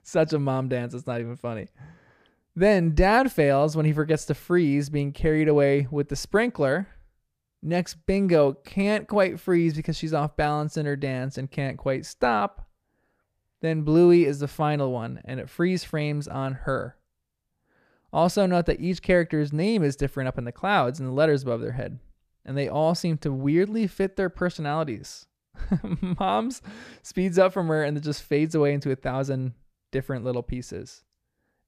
such a mom dance, it's not even funny. Then, dad fails when he forgets to freeze, being carried away with the sprinkler. Next, Bingo can't quite freeze because she's off balance in her dance and can't quite stop. Then, Bluey is the final one and it freeze frames on her. Also, note that each character's name is different up in the clouds and the letters above their head, and they all seem to weirdly fit their personalities. Mom's speeds up from her and then just fades away into a thousand different little pieces.